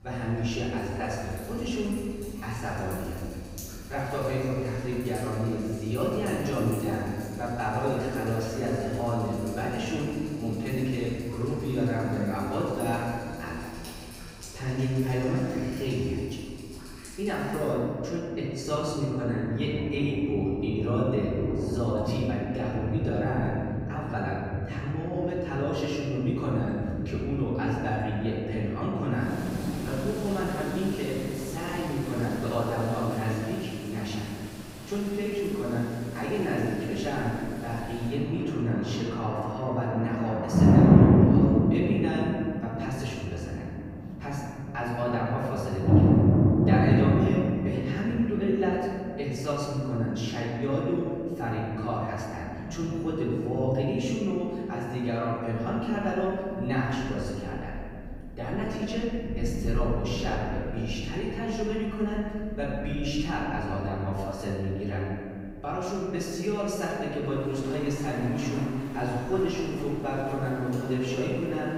و همیشه از دست خودشون عصبانیت رفتارهای خود تخریبگرانه زیادی انجام میدن و برای خلاصی از حال بدشون ممکنه که رو بیارن به مواد و الکل پنجمین پیامد خیلی عجیبه این افراد چون احساس میکنن یه عیب و ایراد ذاتی و درونی دارن اولا تمام تلاششون رو میکنن که اونو از بقیه پنهان کنن و دوما هم این که سعی میکنن به آدم ها نزدیک نشن چون فکر میکنن اگه نزدیک بشن بقیه میتونن شکاف ها و نقائص درون اونها رو ببینن و پسشون بزنن پس از آدم ها فاصله میگیرن در ادامه به همین دو علت احساس میکنن شیاد و فریبکار هستند چون خود واقعیشون رو از دیگران پنهان کردن و نقش بازی کردن در نتیجه استراب و شرب بیشتری تجربه میکنن و بیشتر از آدمها ها فاصله میگیرن براشون بسیار سخته که با دوستهای صمیمیشون از خودشون صحبت کنن و خودفشایی کنن